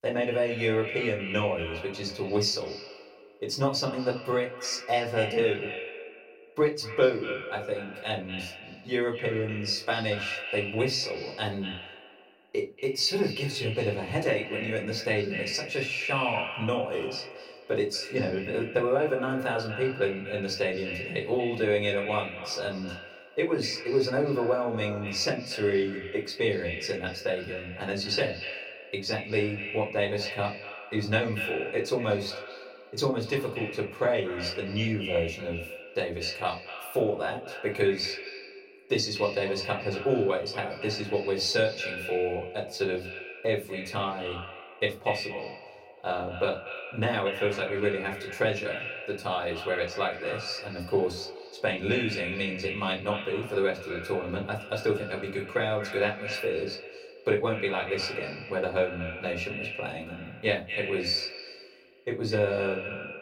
they made a very European noise, which is to whistle. It's not something that Brits ever do. Brits boo, I think, and Europeans Spanish they whistle and it it sort of gives you a bit of a headache when you're in the stadium it's such a sharp noise, but it's you know there were over nine thousand people in in the stadium today all doing it at once and it was it was an overwhelming sensory experience in that stadium and as you said exactly what Davis Cup is known for it's almost it's almost difficult to praise the new version of Davis Cup for that because this is what Davis Cup has always had. This is what we're searching for at sort of every tie, if possible. Uh, but now it feels like we really have to treasure the ties where it's like this. And of course, Spain losing means it might not be for the rest of the tournament. I, th- I still think there'll be good crowds, good atmospheres, but it won't be like this again where the home nation was playing. And yeah, it was it was a